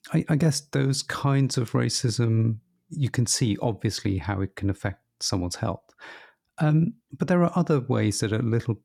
I, I guess those kinds of racism, you can see obviously how it can affect someone's health. Um, but there are other ways that are a little